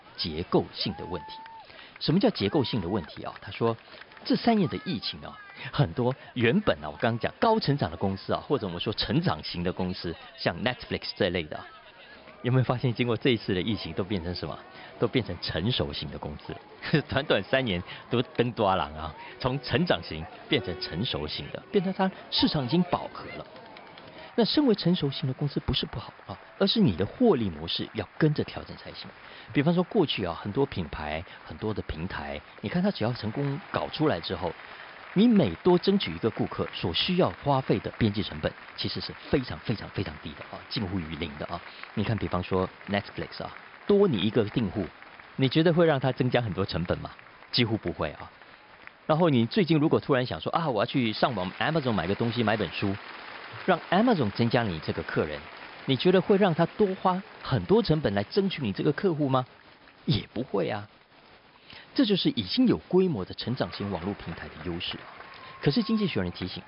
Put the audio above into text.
结构性的问题。什么叫结构性的问题啊？他说，这三年的疫情啊，很多原本啊，我刚刚讲高成长的公司啊，或者我们说成长型的公司，像 Netflix 这类的、啊。有没有发现，经过这一次的疫情，都变成什么？都变成成熟型的公司了。短短三年都登多,多啊，从成长型变成成熟型的，变成它市场已经饱和了。那身为成熟型的公司不是不好啊，而是你的获利模式要跟着调整才行。比方说，过去啊很多品牌、很多的平台，你看它只要成功搞出来之后。你每多争取一个顾客，所需要花费的边际成本其实是非常非常非常低的啊，近乎于零的啊。你看，比方说 Netflix 啊，多你一个订户，你觉得会让它增加很多成本吗？几乎不会啊。然后你最近如果突然想说啊，我要去上网 Amazon 买个东西，买本书，让 Amazon 增加你这个客人，你觉得会让它多花很多成本来争取你这个客户吗？也不会啊。这就是已经有规模的成长型网络平台的优势啊。可是，经济学人提醒